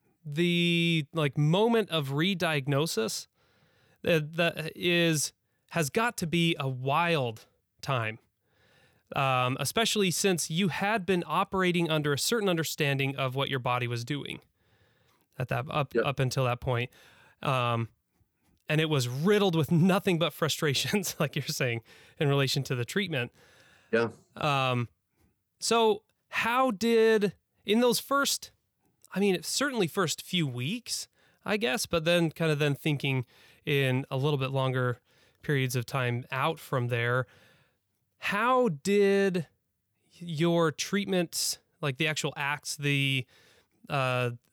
the like moment of re-diagnosis that, that is has got to be a wild time, um, especially since you had been operating under a certain understanding of what your body was doing at that up yep. up until that point. Um, and it was riddled with nothing but frustrations like you're saying in relation to the treatment. Yeah. Um so how did in those first I mean certainly first few weeks I guess but then kind of then thinking in a little bit longer periods of time out from there how did your treatments like the actual acts the uh,